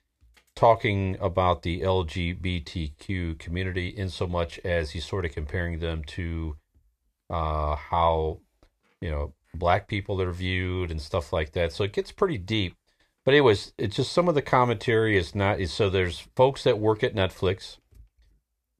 talking about the LGBTQ community in so much as he's sort of comparing them to uh, how you know black people are viewed and stuff like that so it gets pretty deep. But anyway,s it's just some of the commentary is not. So there's folks that work at Netflix,